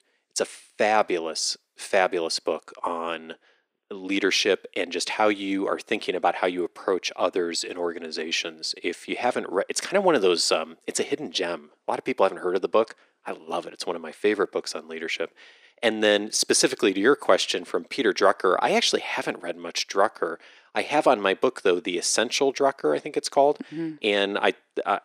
It's a fabulous fabulous book on leadership and just how you are thinking about how you approach others in organizations if you haven't read it's kind of one of those um, it's a hidden gem a lot of people haven't heard of the book i love it it's one of my favorite books on leadership and then specifically to your question from peter drucker i actually haven't read much drucker i have on my book though the essential drucker i think it's called mm-hmm. and I,